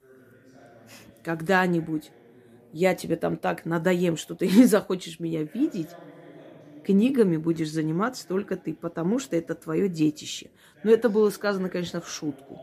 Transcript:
когда-нибудь я тебе там так надоем, что ты не захочешь меня видеть, книгами будешь заниматься только ты, потому что это твое детище. Но это было сказано, конечно, в шутку.